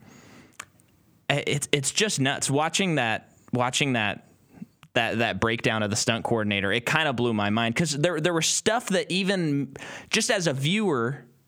it's it's just nuts watching that watching that that that breakdown of the stunt coordinator. It kind of blew my mind because there there were stuff that even just as a viewer,